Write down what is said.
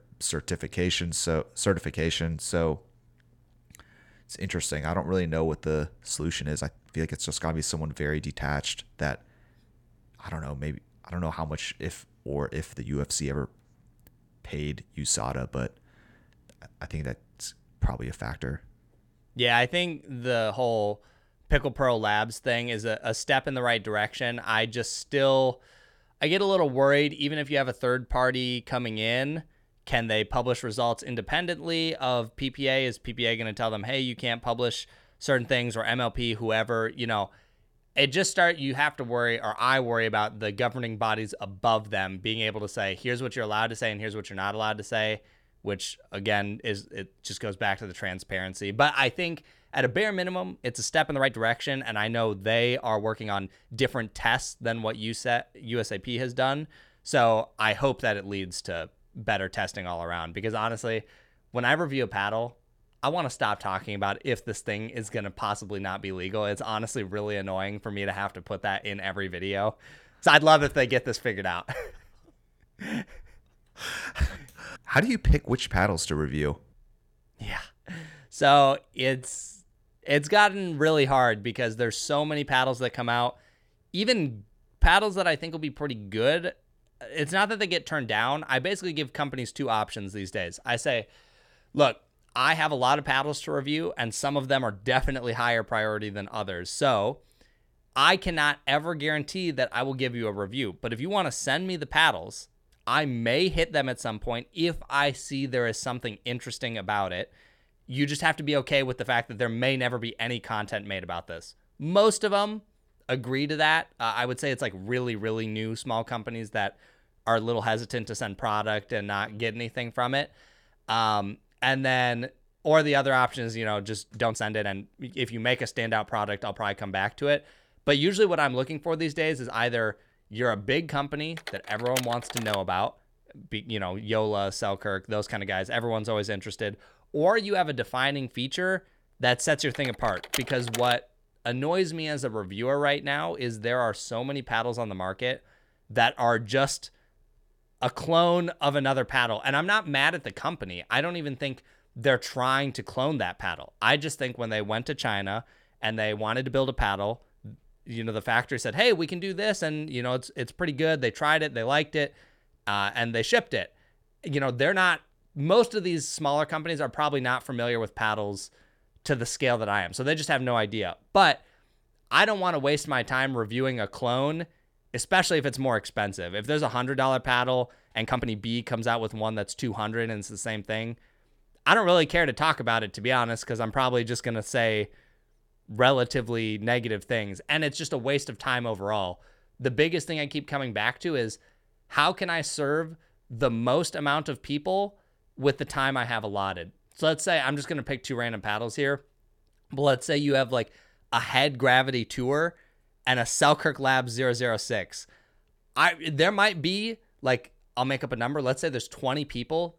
certification so certification. So it's interesting. I don't really know what the solution is. I feel like it's just got to be someone very detached that I don't know. Maybe I don't know how much if or if the UFC ever paid USADA. But I think that's probably a factor. Yeah, I think the whole Pickle Pearl Labs thing is a, a step in the right direction. I just still I get a little worried even if you have a third party coming in can they publish results independently of PPA is PPA going to tell them hey you can't publish certain things or MLP whoever you know it just start you have to worry or i worry about the governing bodies above them being able to say here's what you're allowed to say and here's what you're not allowed to say which again is it just goes back to the transparency but i think at a bare minimum it's a step in the right direction and i know they are working on different tests than what USAP has done so i hope that it leads to better testing all around because honestly when I review a paddle I want to stop talking about if this thing is going to possibly not be legal it's honestly really annoying for me to have to put that in every video so I'd love if they get this figured out How do you pick which paddles to review Yeah so it's it's gotten really hard because there's so many paddles that come out even paddles that I think will be pretty good it's not that they get turned down. I basically give companies two options these days. I say, look, I have a lot of paddles to review, and some of them are definitely higher priority than others. So I cannot ever guarantee that I will give you a review. But if you want to send me the paddles, I may hit them at some point if I see there is something interesting about it. You just have to be okay with the fact that there may never be any content made about this. Most of them agree to that. Uh, I would say it's like really, really new small companies that are a little hesitant to send product and not get anything from it um and then or the other options you know just don't send it and if you make a standout product i'll probably come back to it but usually what i'm looking for these days is either you're a big company that everyone wants to know about you know yola selkirk those kind of guys everyone's always interested or you have a defining feature that sets your thing apart because what annoys me as a reviewer right now is there are so many paddles on the market that are just a clone of another paddle, and I'm not mad at the company. I don't even think they're trying to clone that paddle. I just think when they went to China and they wanted to build a paddle, you know, the factory said, "Hey, we can do this," and you know, it's it's pretty good. They tried it, they liked it, uh, and they shipped it. You know, they're not. Most of these smaller companies are probably not familiar with paddles to the scale that I am, so they just have no idea. But I don't want to waste my time reviewing a clone especially if it's more expensive. If there's a $100 paddle and company B comes out with one that's 200 and it's the same thing. I don't really care to talk about it to be honest because I'm probably just going to say relatively negative things and it's just a waste of time overall. The biggest thing I keep coming back to is how can I serve the most amount of people with the time I have allotted? So let's say I'm just going to pick two random paddles here. But let's say you have like a head gravity tour and a Selkirk Lab 006. I there might be like I'll make up a number, let's say there's 20 people